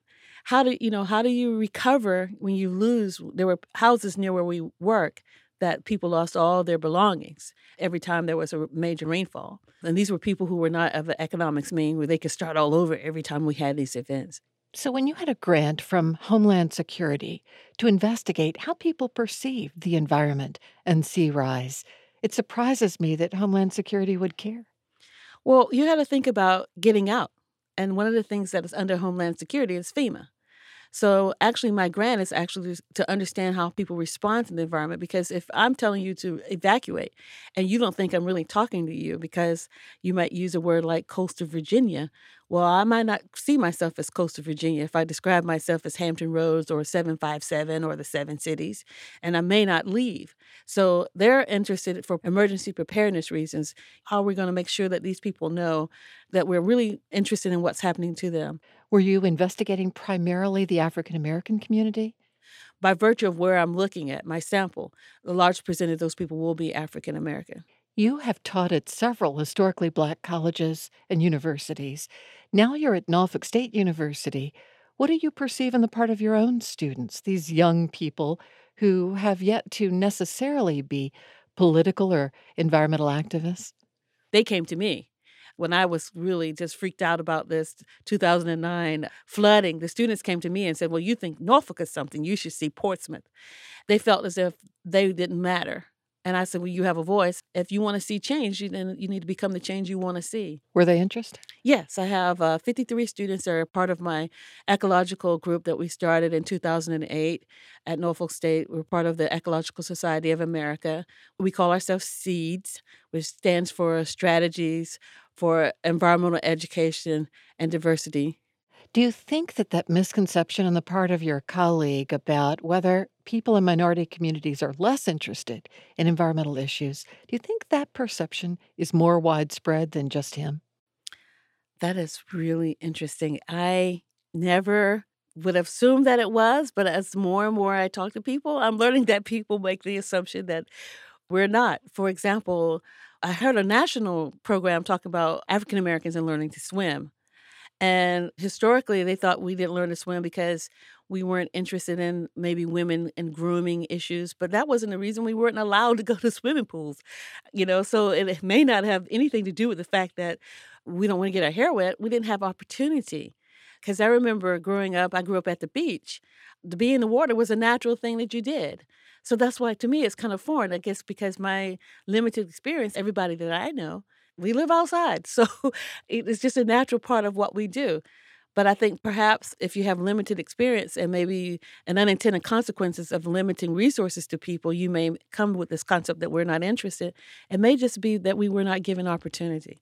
How do you know, how do you recover when you lose there were houses near where we work? That people lost all their belongings every time there was a major rainfall. And these were people who were not of the economics mean where they could start all over every time we had these events. So, when you had a grant from Homeland Security to investigate how people perceive the environment and sea rise, it surprises me that Homeland Security would care. Well, you had to think about getting out. And one of the things that is under Homeland Security is FEMA. So actually my grant is actually to understand how people respond to the environment because if I'm telling you to evacuate and you don't think I'm really talking to you because you might use a word like coast of Virginia well, I might not see myself as Coastal Virginia if I describe myself as Hampton Roads or 757 or the Seven Cities, and I may not leave. So they're interested for emergency preparedness reasons. How are we going to make sure that these people know that we're really interested in what's happening to them? Were you investigating primarily the African American community? By virtue of where I'm looking at my sample, the large percentage of those people will be African American. You have taught at several historically black colleges and universities. Now you're at Norfolk State University. What do you perceive in the part of your own students, these young people who have yet to necessarily be political or environmental activists? They came to me when I was really just freaked out about this 2009 flooding. The students came to me and said, Well, you think Norfolk is something, you should see Portsmouth. They felt as if they didn't matter. And I said, "Well, you have a voice. If you want to see change, you then you need to become the change you want to see." Were they interested? Yes, I have uh, 53 students that are part of my ecological group that we started in 2008 at Norfolk State. We're part of the Ecological Society of America. We call ourselves Seeds, which stands for Strategies for Environmental Education and Diversity. Do you think that that misconception on the part of your colleague about whether People in minority communities are less interested in environmental issues. Do you think that perception is more widespread than just him? That is really interesting. I never would have assumed that it was, but as more and more I talk to people, I'm learning that people make the assumption that we're not. For example, I heard a national program talk about African Americans and learning to swim. And historically, they thought we didn't learn to swim because we weren't interested in maybe women and grooming issues. But that wasn't the reason we weren't allowed to go to swimming pools, you know. So it may not have anything to do with the fact that we don't want to get our hair wet. We didn't have opportunity, because I remember growing up, I grew up at the beach. To be in the water was a natural thing that you did. So that's why, to me, it's kind of foreign. I guess because my limited experience, everybody that I know we live outside so it is just a natural part of what we do but i think perhaps if you have limited experience and maybe an unintended consequences of limiting resources to people you may come with this concept that we're not interested it may just be that we were not given opportunity